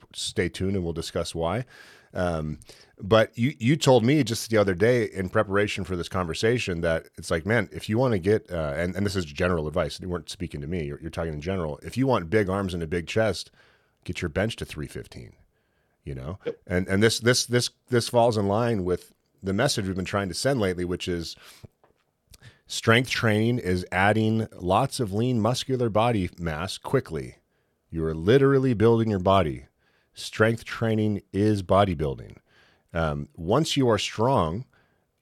stay tuned and we'll discuss why um but you you told me just the other day in preparation for this conversation that it's like man if you want to get uh and, and this is general advice you weren't speaking to me you're, you're talking in general if you want big arms and a big chest get your bench to 315 you know yep. and and this this this this falls in line with the message we've been trying to send lately, which is, strength training is adding lots of lean muscular body mass quickly. You are literally building your body. Strength training is bodybuilding. Um, once you are strong,